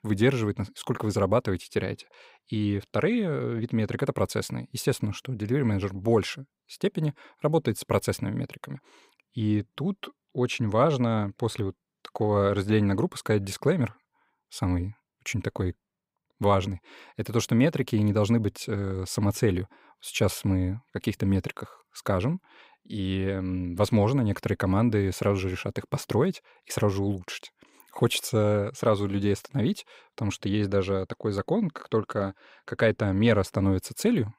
выдерживает, сколько вы зарабатываете, теряете. И вторые вид метрик — это процессные. Естественно, что delivery менеджер в большей степени работает с процессными метриками. И тут очень важно после вот такого разделения на группы сказать дисклеймер, самый очень такой важный. Это то, что метрики не должны быть самоцелью. Сейчас мы в каких-то метриках скажем, и, возможно, некоторые команды сразу же решат их построить и сразу же улучшить. Хочется сразу людей остановить, потому что есть даже такой закон, как только какая-то мера становится целью,